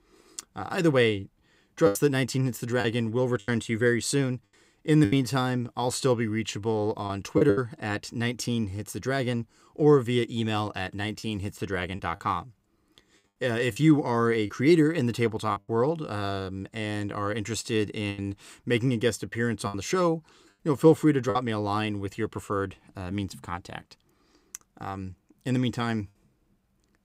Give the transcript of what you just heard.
Uh, either way, trust that 19 hits the dragon will return to you very soon. In the meantime, I'll still be reachable on Twitter at 19 hits the dragon or via email at 19hitsthedragon.com. Uh, if you are a creator in the tabletop world um, and are interested in making a guest appearance on the show, you know, feel free to drop me a line with your preferred uh, means of contact. Um, in the meantime,